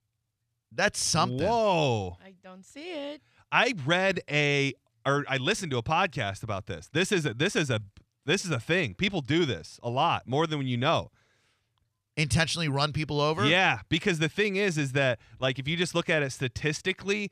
1025 oh wow man i that's something Whoa. i don't see it i read a or i listened to a podcast about this this is a, this is a this is a thing. People do this a lot more than when you know intentionally run people over. Yeah, because the thing is, is that like if you just look at it statistically,